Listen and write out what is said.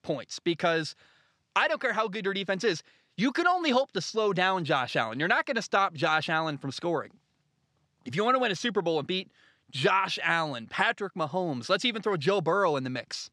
points because I don't care how good your defense is, you can only hope to slow down Josh Allen. You're not going to stop Josh Allen from scoring. If you want to win a Super Bowl and beat Josh Allen, Patrick Mahomes, let's even throw Joe Burrow in the mix,